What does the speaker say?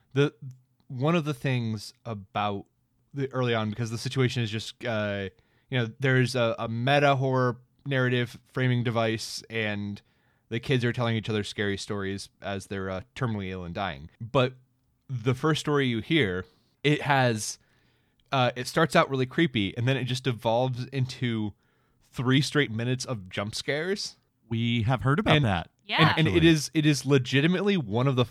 the one of the things about the early on because the situation is just uh, you know there's a, a meta horror narrative framing device, and the kids are telling each other scary stories as they're uh, terminally ill and dying. But the first story you hear, it has uh, it starts out really creepy, and then it just evolves into three straight minutes of jump scares we have heard about and, that yeah and, and it is it is legitimately one of the